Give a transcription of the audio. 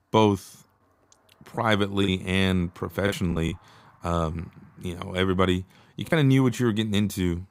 both privately and professionally um you know everybody you kind of knew what you were getting into